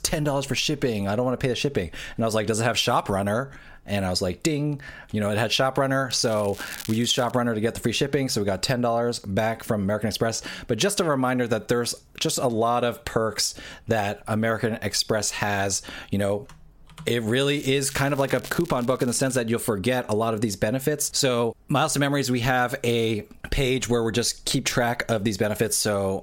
$10 for shipping i don't want to pay the shipping and i was like does it have shop runner and i was like ding you know, it had ShopRunner, so we used ShopRunner to get the free shipping. So we got ten dollars back from American Express. But just a reminder that there's just a lot of perks that American Express has. You know, it really is kind of like a coupon book in the sense that you'll forget a lot of these benefits. So Miles and Memories, we have a page where we just keep track of these benefits. So